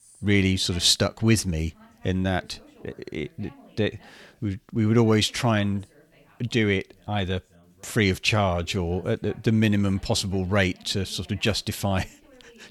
really sort of stuck with me in that. It, it, we we would always try and do it either free of charge or at the minimum possible rate to sort of justify